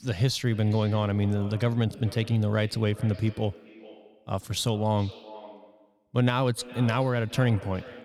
the history been going on. I mean, the, the government's been taking the rights away from the people uh, for so long, but now it's and now we're at a turning point.